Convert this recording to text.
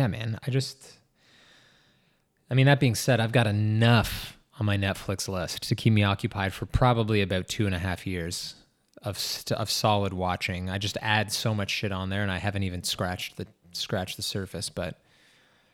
man. I just. I mean, that being said, I've got enough on my Netflix list to keep me occupied for probably about two and a half years of st- of solid watching. I just add so much shit on there, and I haven't even scratched the scratched the surface. But,